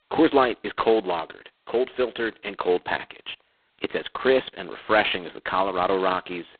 Coors Light is cold lagered, cold filtered, and cold packaged. It's as crisp and refreshing as the Colorado Rockies.